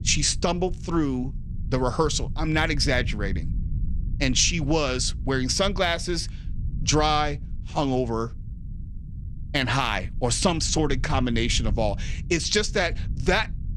she stumbled through the rehearsal. I'm not exaggerating. And she was wearing sunglasses, dry, hungover. And high, or some sort of combination of all. It's just that that